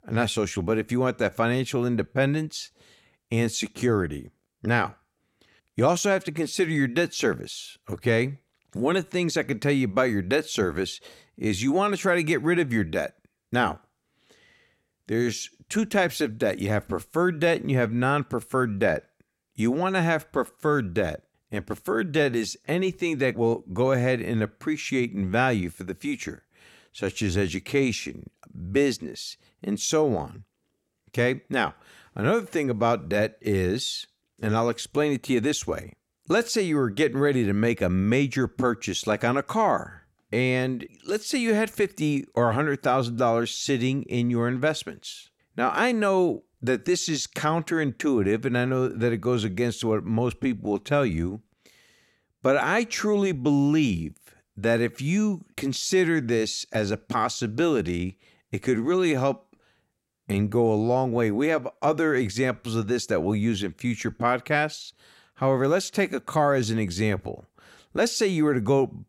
not social but if you want that financial independence and security now you also have to consider your debt service okay one of the things i can tell you about your debt service is you want to try to get rid of your debt now there's two types of debt you have preferred debt and you have non-preferred debt you want to have preferred debt and preferred debt is anything that will go ahead and appreciate in value for the future such as education business and so on okay now another thing about debt is and i'll explain it to you this way let's say you were getting ready to make a major purchase like on a car and let's say you had fifty or a hundred thousand dollars sitting in your investments now i know that this is counterintuitive, and I know that it goes against what most people will tell you, but I truly believe that if you consider this as a possibility, it could really help and go a long way. We have other examples of this that we'll use in future podcasts. However, let's take a car as an example. Let's say you were to go